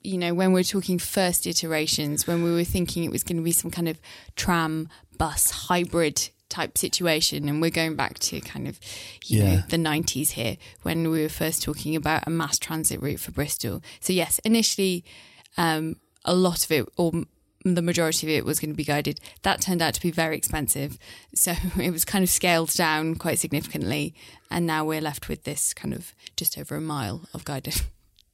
you know, when we're talking first iterations, when we were thinking it was going to be some kind of tram bus hybrid. Type situation, and we're going back to kind of, you yeah. know, the '90s here when we were first talking about a mass transit route for Bristol. So yes, initially, um, a lot of it, or m- the majority of it, was going to be guided. That turned out to be very expensive, so it was kind of scaled down quite significantly, and now we're left with this kind of just over a mile of guided.